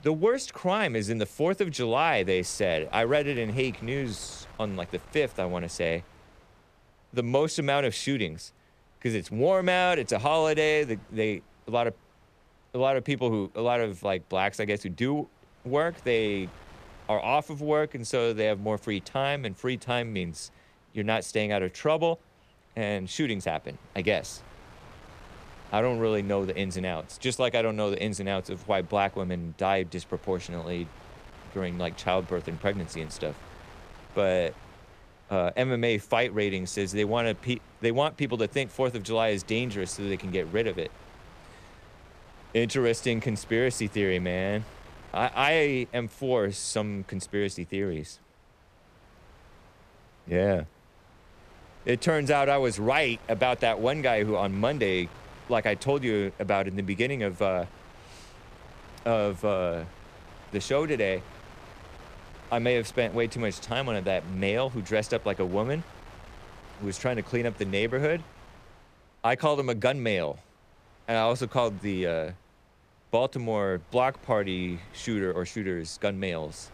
The worst crime is in the 4th of July, they said. I read it in Hague News on like the 5th, I wanna say. The most amount of shootings. Cause it's warm out, it's a holiday. They, they, a, lot of, a lot of people who, a lot of like blacks, I guess, who do work, they are off of work and so they have more free time. And free time means you're not staying out of trouble and shootings happen, I guess. I don't really know the ins and outs. Just like I don't know the ins and outs of why black women die disproportionately during like childbirth and pregnancy and stuff. But uh, MMA fight rating says they want pe- they want people to think Fourth of July is dangerous so they can get rid of it. Interesting conspiracy theory, man. I-, I am for some conspiracy theories. Yeah. It turns out I was right about that one guy who on Monday. Like I told you about in the beginning of, uh, of uh, the show today, I may have spent way too much time on it, that male who dressed up like a woman who was trying to clean up the neighborhood. I called him a gun male. And I also called the uh, Baltimore block party shooter or shooters gun males